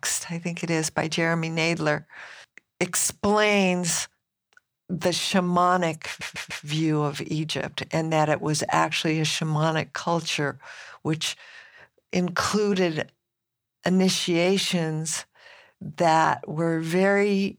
I think it is, by Jeremy Nadler, explains the shamanic view of Egypt and that it was actually a shamanic culture, which included initiations that were very